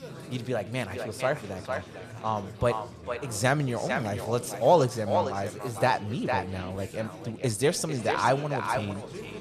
you'd be like man i feel sorry for that guy um, but examine your own life let's all examine our lives is that me right now like am, do, is there something that i want to obtain